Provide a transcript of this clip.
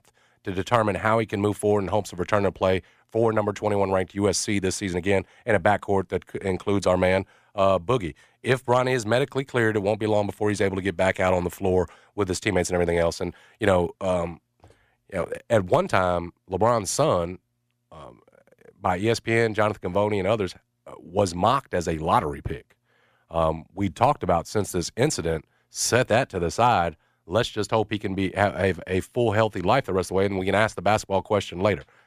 to determine how he can move forward in hopes of returning to play for number 21 ranked USC this season again in a backcourt that includes our man uh, Boogie. If Bronny is medically cleared, it won't be long before he's able to get back out on the floor with his teammates and everything else. And you know, um, you know, at one time LeBron's son um, by ESPN, Jonathan Convoni, and others uh, was mocked as a lottery pick. Um, we talked about since this incident set that to the side let's just hope he can be have a, have a full healthy life the rest of the way and we can ask the basketball question later